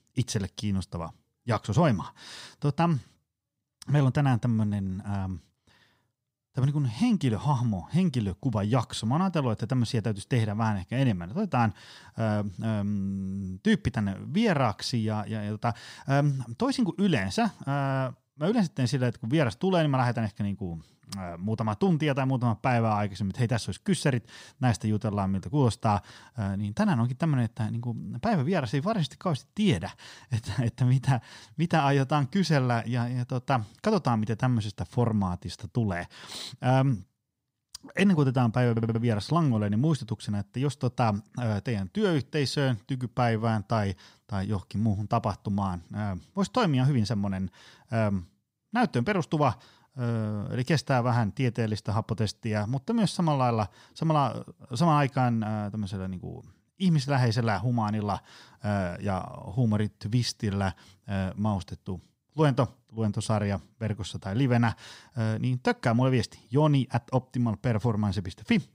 itselle kiinnostava jakso soimaan. Tota, meillä on tänään tämmöinen. Äh, tämmöinen niin henkilöhahmo, henkilökuvajakso. Mä oon ajatellut, että tämmöisiä täytyisi tehdä vähän ehkä enemmän. Otetaan äm, äm, tyyppi tänne vieraaksi ja, ja äm, toisin kuin yleensä ää, mä yleensä teen silleen, että kun vieras tulee, niin mä lähetän ehkä niinku, äh, muutama tunti tai muutama päivää aikaisemmin, että hei tässä olisi kysserit, näistä jutellaan, miltä kuulostaa, äh, niin tänään onkin tämmöinen, että äh, päivä päivävieras ei varsinaisesti kauheasti tiedä, että, että, mitä, mitä aiotaan kysellä ja, ja tota, katsotaan, mitä tämmöisestä formaatista tulee. Ähm, ennen kuin otetaan päivä vieras langolle, niin muistutuksena, että jos tota, äh, teidän työyhteisöön, tykypäivään tai, tai johonkin muuhun tapahtumaan äh, voisi toimia hyvin semmoinen ähm, näyttöön perustuva, eli kestää vähän tieteellistä happotestiä, mutta myös samalla, lailla, samalla, aikaan niin ihmisläheisellä, humaanilla ja huumoritvistillä maustettu luento, luentosarja verkossa tai livenä, niin tökkää mulle viesti joni at optimalperformance.fi